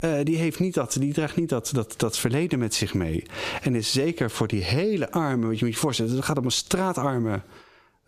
uh, die, heeft niet dat, die draagt niet dat, dat, dat verleden met zich mee. En is zeker voor die hele arme, wat je moet je voorstellen, dat gaat om een straatarme